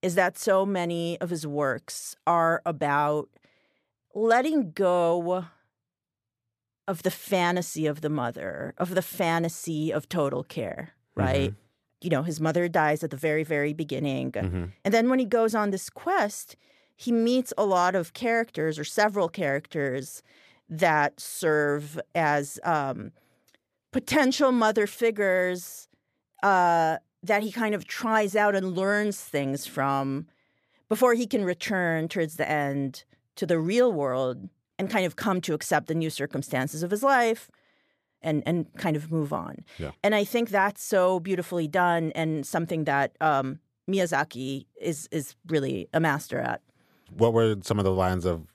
is that so many of his works are about letting go of the fantasy of the mother of the fantasy of total care right mm-hmm. you know his mother dies at the very very beginning mm-hmm. and then when he goes on this quest he meets a lot of characters or several characters that serve as um, potential mother figures uh, that he kind of tries out and learns things from before he can return towards the end to the real world and kind of come to accept the new circumstances of his life and and kind of move on. Yeah. And I think that's so beautifully done and something that um, Miyazaki is is really a master at. What were some of the lines of?